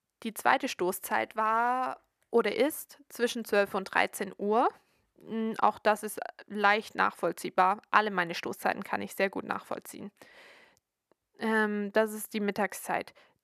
Die zweite Stoßzeit war oder ist zwischen 12 und 13 Uhr. Auch das ist leicht nachvollziehbar. Alle meine Stoßzeiten kann ich sehr gut nachvollziehen. Das ist die Mittagszeit.